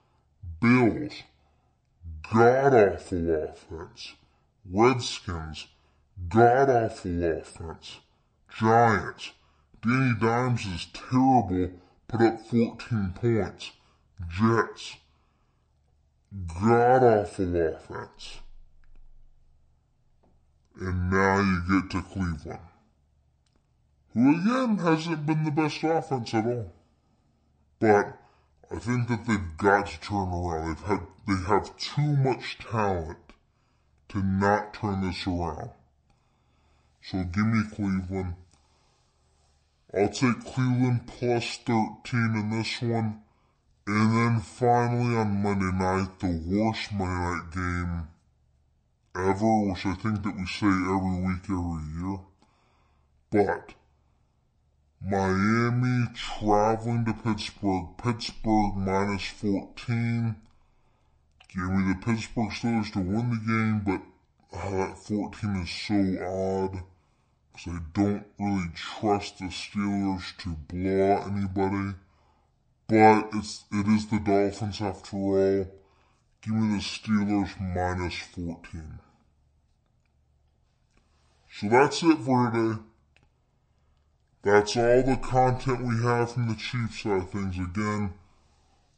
Bills god awful offense. Redskins god awful offense. Giants Danny Dimes is terrible, put up 14 points. Jets god awful offense. And now you get to Cleveland. Who again hasn't been the best offense at all. But I think that they've got to turn around. They've had they have too much talent. To not turn this around. So, give me Cleveland. I'll take Cleveland plus 13 in this one. And then finally, on Monday night, the worst Monday night game ever, which I think that we say every week, every year. But Miami traveling to Pittsburgh. Pittsburgh minus 14. Give me the Pittsburgh Steelers to win the game, but uh, that 14 is so odd because I don't really trust the Steelers to blow anybody. But it's, it is the Dolphins after all. Give me the Steelers minus 14. So, that's it for today. That's all the content we have from the Chiefs side of things. Again,